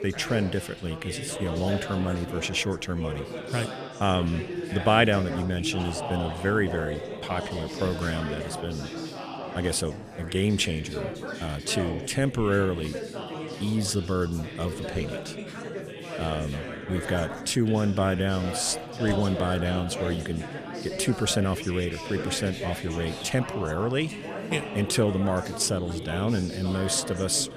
they trend differently because it's you know long-term money versus short-term money right um, The buy down that you mentioned has been a very, very popular program that has been I guess a, a game changer. Uh, to temporarily ease the burden of the payment, um, we've got two one buy downs, three one buy downs, where you can get 2% off your rate or 3% off your rate temporarily yeah. until the market settles down. And And most of us,